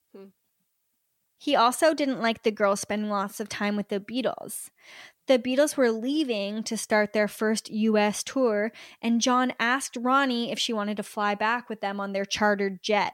he also didn't like the girls spending lots of time with the beatles the beatles were leaving to start their first us tour and john asked ronnie if she wanted to fly back with them on their chartered